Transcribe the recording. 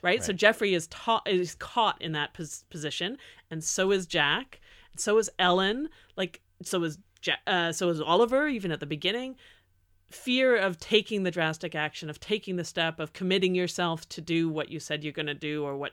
right. So Jeffrey is ta- is caught in that pos- position, and so is Jack, and so is Ellen, like so is Je- uh, so is Oliver even at the beginning, fear of taking the drastic action of taking the step of committing yourself to do what you said you're going to do or